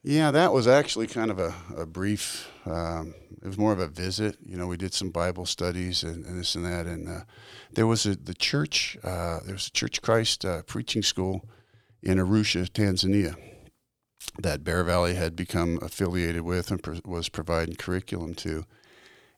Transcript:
Yeah, that was actually kind of a, a brief. Um, it was more of a visit. You know, we did some Bible studies and, and this and that. And uh, there was a, the church. Uh, there was a Church Christ uh, preaching school in Arusha, Tanzania, that Bear Valley had become affiliated with and pr- was providing curriculum to.